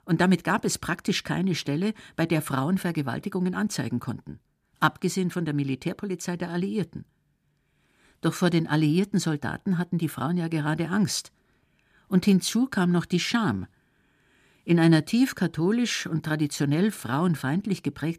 und damit gab es praktisch keine Stelle, bei der Frauen Vergewaltigungen anzeigen konnten, abgesehen von der Militärpolizei der Alliierten. Doch vor den alliierten Soldaten hatten die Frauen ja gerade Angst, und hinzu kam noch die Scham, in einer tief katholisch und traditionell frauenfeindlich